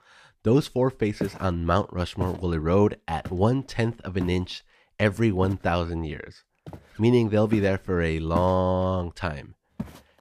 Those four faces on Mount Rushmore will erode at one tenth of an inch every 1,000 years, meaning they'll be there for a long time.